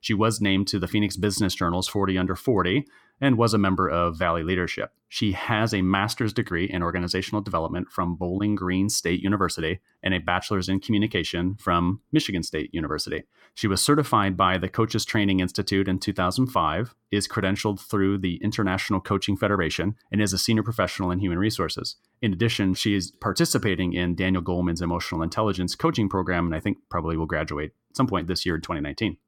She was named to the Phoenix Business Journal's 40 Under 40 and was a member of Valley Leadership. She has a master's degree in organizational development from Bowling Green State University and a bachelor's in communication from Michigan State University. She was certified by the Coaches Training Institute in 2005, is credentialed through the International Coaching Federation, and is a senior professional in human resources. In addition, she is participating in Daniel Goleman's Emotional Intelligence Coaching Program and I think probably will graduate some point this year in 2019